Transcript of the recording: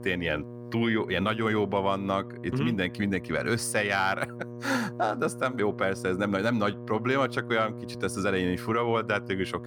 ilyen túl jó, Ilyen nagyon jóban vannak, itt mm-hmm. mindenki mindenkivel összejár. Hát aztán jó, persze ez nem nagy, nem nagy probléma, csak olyan kicsit ez az elején fura volt, de hát végül oké,